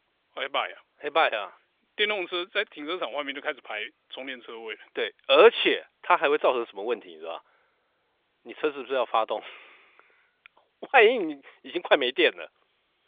黑、哦、白呀、黑白呀，电动车在停车场外面就开始排充电车位了。对，而且它还会造成什么问题，你知道，你车是不是要发动？万一你已经快没电了